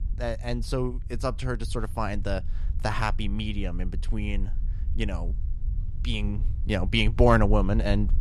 And so it's up to her to sort of find the, the happy medium in between, you know, being you know, being born a woman and